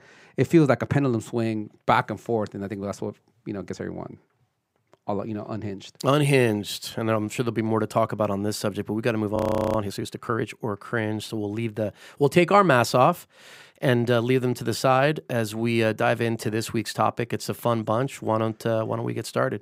it feels like a pendulum swing back and forth. And I think that's what you know gets everyone. I'll, you know, unhinged. Unhinged. And I'm sure there'll be more to talk about on this subject, but we have got to move on, Jesus, to courage or cringe. So we'll leave the, we'll take our masks off and uh, leave them to the side as we uh, dive into this week's topic. It's a fun bunch. Why don't, uh, why don't we get